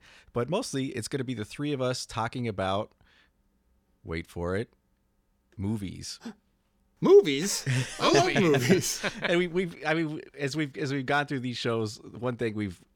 But mostly, it's going to be the three of us talking about. Wait for it, movies. Movies, I love movies, and we, we've. I mean, as we've as we've gone through these shows, one thing